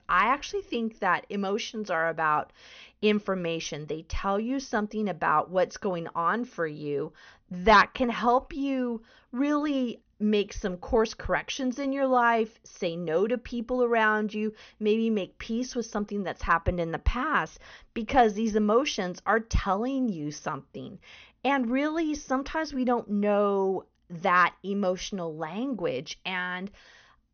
I actually think that emotions are about information, they tell you something about what's going on for you that can help you really. Make some course corrections in your life. Say no to people around you. Maybe make peace with something that's happened in the past because these emotions are telling you something. And really sometimes we don't know that emotional language. And